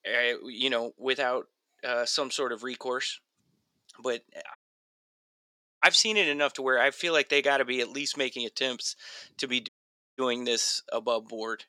uh, you know, without uh, some sort of recourse, but I've seen it enough to where I feel like they got to be at least making attempts to be doing this above board.